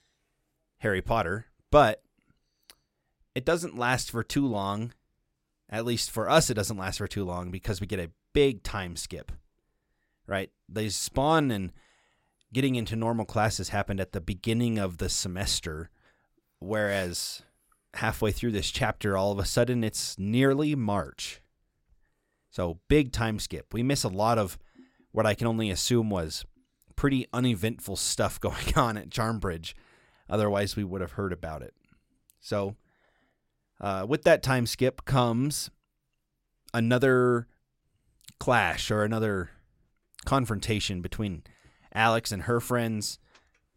Harry Potter. But it doesn't last for too long, at least for us, it doesn't last for too long because we get a big time skip, right? They spawn and getting into normal classes happened at the beginning of the semester. Whereas halfway through this chapter, all of a sudden it's nearly March. So, big time skip. We miss a lot of what I can only assume was pretty uneventful stuff going on at Charmbridge. Otherwise, we would have heard about it. So, uh, with that time skip comes another clash or another confrontation between Alex and her friends